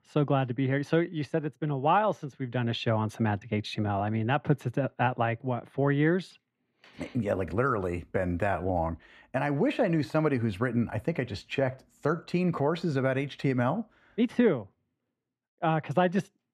So glad to be here. So you said it's been a while since we've done a show on semantic HTML. I mean, that puts it at, at like what, four years? Yeah, like literally been that long, and I wish I knew somebody who's written. I think I just checked thirteen courses about HTML. Me too, Uh, because I just